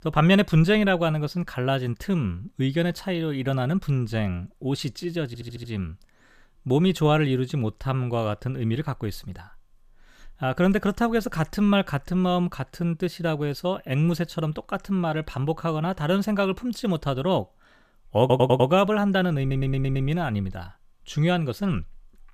반면에 분쟁이라고 하는 것은 갈라진 틈, 의견의 차이로 일어나는 분쟁, 옷이 찢어짐, 몸이 조화를 이루지 못함과 같은 의미를 갖고 있습니다. 아, 그런데 그렇다고 해서 같은 말, 같은 마음, 같은 뜻이라고 해서 앵무새처럼 똑같은 말을 반복하거나 다른 생각을 품지 못하도록 억압을 한다는 의미는 아닙니다. 중요한 것은